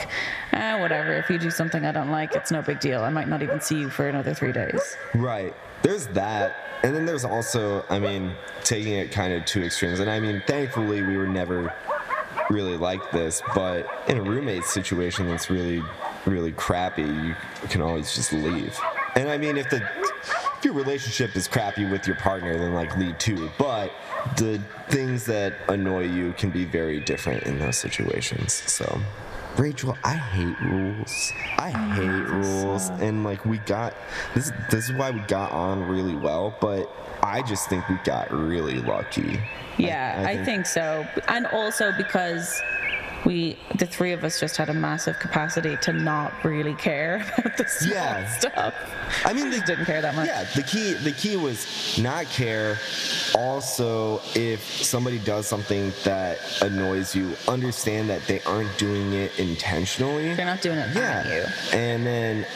ah, whatever. If you do something I don't like, it's no big deal. I might not even see you for another three days. Right. There's that. And then there's also, I mean, taking it kind of to extremes. And I mean, thankfully, we were never really like this. But in a roommate situation that's really, really crappy, you can always just leave. And I mean if the your relationship is crappy with your partner then like leave too but the things that annoy you can be very different in those situations so rachel i hate rules i, I hate rules and like we got this is this is why we got on really well but i just think we got really lucky yeah I, I, think. I think so and also because we the three of us just had a massive capacity to not really care about the small yeah. stuff I mean they didn't care that much. Yeah, the key the key was not care also if somebody does something that annoys you, understand that they aren't doing it intentionally. They're not doing it for yeah. you. And then